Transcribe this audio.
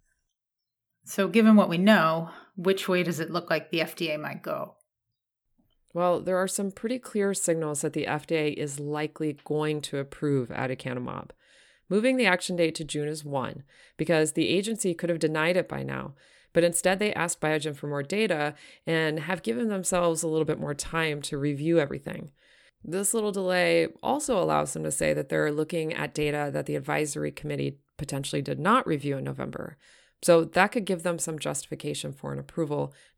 So, given what we know, which way does it look like the FDA might go? Well, there are some pretty clear signals that the FDA is likely going to approve adicantomob. Moving the action date to June is one, because the agency could have denied it by now. But instead, they asked Biogen for more data and have given themselves a little bit more time to review everything. This little delay also allows them to say that they're looking at data that the advisory committee potentially did not review in November. So that could give them some justification for an approval,